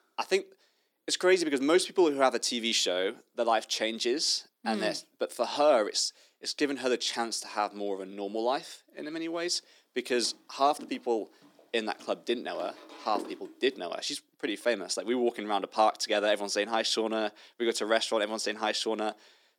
I think it's crazy because most people who have a TV show, their life changes, mm-hmm. and but for her, it's it's given her the chance to have more of a normal life in many ways because half the people in that club didn't know her half people did know her she's pretty famous like we were walking around a park together everyone's saying hi shauna we go to a restaurant everyone's saying hi shauna